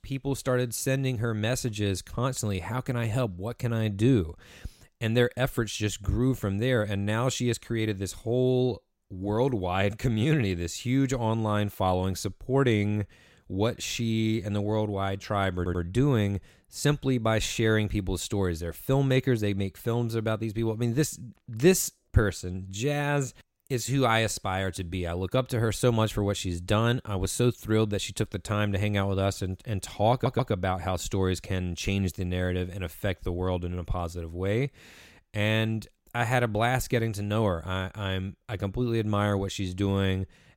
people started sending her messages constantly how can i help what can i do and their efforts just grew from there. And now she has created this whole worldwide community, this huge online following, supporting what she and the worldwide tribe are doing simply by sharing people's stories. They're filmmakers, they make films about these people. I mean, this this person, Jazz, is who I aspire to be. I look up to her so much for what she's done. I was so thrilled that she took the time to hang out with us and, and talk about how stories can change the narrative and affect the world in a positive way and i had a blast getting to know her I, I'm, I completely admire what she's doing